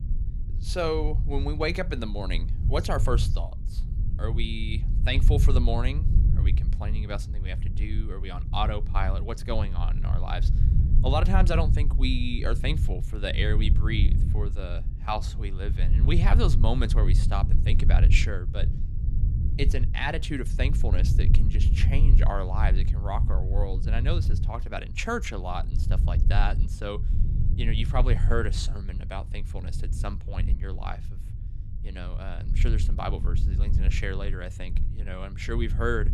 So when we wake up in the morning, what's our first thoughts? Are we thankful for the morning? Are we complaining about something we have to do? Are we on autopilot? What's going on in our lives? a lot of times i don't think we are thankful for the air we breathe for the house we live in and we have those moments where we stop and think about it sure but it's an attitude of thankfulness that can just change our lives it can rock our worlds and i know this is talked about in church a lot and stuff like that and so you know you've probably heard a sermon about thankfulness at some point in your life of you know uh, i'm sure there's some bible verses elaine's going to share later i think you know i'm sure we've heard